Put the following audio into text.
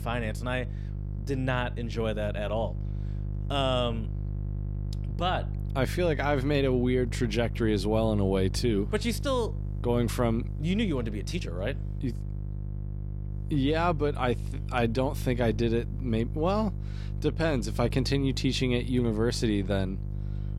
finance, and I did not enjoy that at all. Um, but I feel like I've made a weird trajectory as well, in a way, too. But you still going from you knew you wanted to be a teacher, right? You, yeah, but I th- i don't think I did it. Maybe well, depends if I continue teaching at university, then